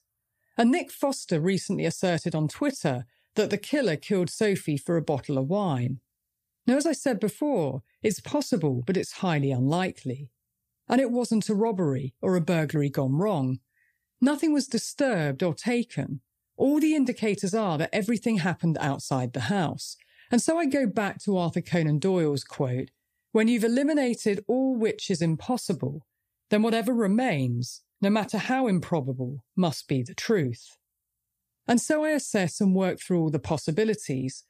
And Nick Foster recently asserted on Twitter that the killer killed Sophie for a bottle of wine. Now, as I said before, it's possible, but it's highly unlikely. And it wasn't a robbery or a burglary gone wrong. Nothing was disturbed or taken. All the indicators are that everything happened outside the house. And so I go back to Arthur Conan Doyle's quote When you've eliminated all which is impossible, then whatever remains, no matter how improbable, must be the truth. And so I assess and work through all the possibilities.